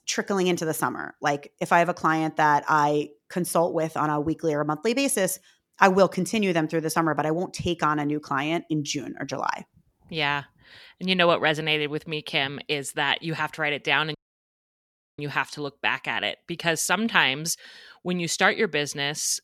trickling into the summer like if i have a client that i consult with on a weekly or a monthly basis i will continue them through the summer but i won't take on a new client in june or july yeah and you know what resonated with me kim is that you have to write it down and you have to look back at it because sometimes when you start your business